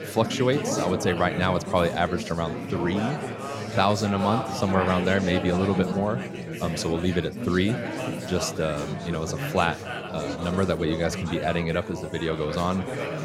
fluctuates i would say right now it's probably averaged around 3000 a month somewhere around there maybe a little bit more um, so we'll leave it at three just uh, you know as a flat uh, number that way you guys can be adding it up as the video goes on